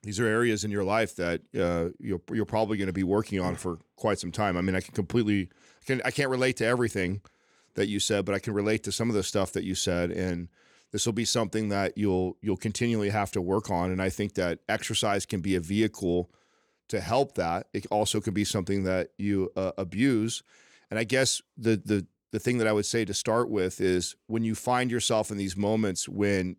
these are areas in your life that uh, you're, you're probably going to be working on for quite some time i mean i can completely I, can, I can't relate to everything that you said but i can relate to some of the stuff that you said and this will be something that you'll you'll continually have to work on and i think that exercise can be a vehicle to help that it also can be something that you uh, abuse and i guess the the the thing that i would say to start with is when you find yourself in these moments when